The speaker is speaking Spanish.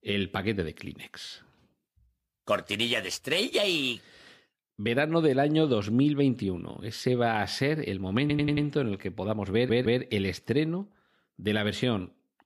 el paquete de Kleenex. Cortinilla de estrella y... Verano del año 2021. Ese va a ser el momento en el que podamos ver el estreno de la versión